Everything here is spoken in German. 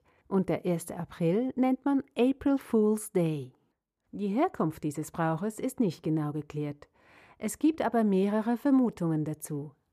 und der 1. April nennt man April Fools Day. Die Herkunft dieses Brauches ist nicht genau geklärt. Es gibt aber mehrere Vermutungen dazu.